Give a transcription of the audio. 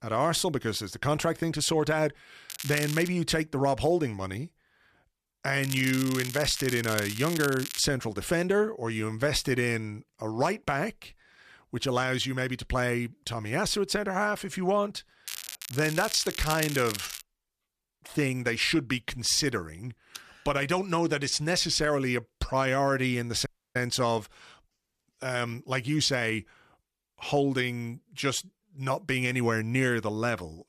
at Arsenal because there's the contract thing to sort out. Then maybe you take the Rob Holding money and you invest it in a younger central defender or you invest it in a right back. Which allows you maybe to play Tommy Asu at centre half if you want, then that's the kind of thing they should be considering. But I don't know that it's necessarily a priority in the sense of, um, like you say, holding just not being anywhere near the level,